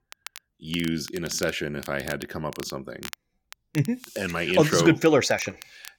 use in a session if I had to come up with something. Mm-hmm. And my intro, oh, this is a good filler session.